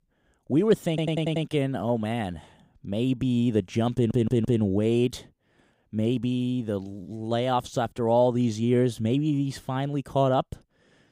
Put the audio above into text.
we were thinking, "Oh man, maybe the jump in weight Maybe the layoffs after all these years, maybe he's finally caught up